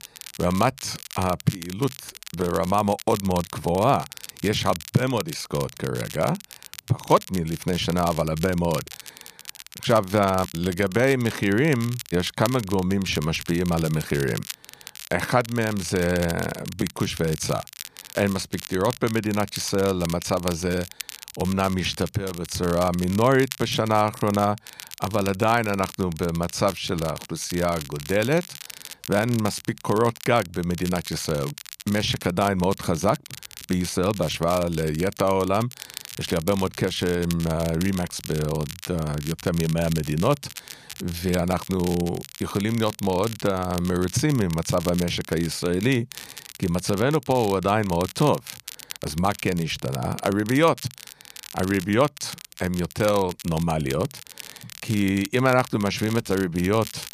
רמת הפעילות ברמה מאוד מאוד, מאוד גבוהה. יש הרבה מאוד עסקאות כרגע, פחות מלפני שנה, אבל הרבה מאוד. עכשיו, לגבי מחירים, יש כמה גורמים שמשפיעים על המחירים. אחד מהם זה ביקוש והיצע. אין מספיק דירות במדינת ישראל, המצב הזה אומנם השתפר בצורה מינורית בשנה האחרונה, אבל עדיין אנחנו במצב של האוכלוסייה גודלת, ואין מספיק קורות גג במדינת ישראל. משק עדיין מאוד חזק. ישראל בהשוואה ליתר העולם, יש לי הרבה מאוד קשר עם רימקס בעוד יותר מ-100 מדינות, ואנחנו יכולים להיות מאוד מרוצים ממצב המשק הישראלי, כי מצבנו פה הוא עדיין מאוד טוב. אז מה כן השתנה? הריביות. הריביות הן יותר נורמליות, כי אם אנחנו משווים את הריביות